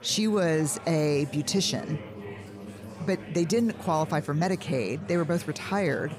she was a beautician but they didn't qualify for medicaid they were both retired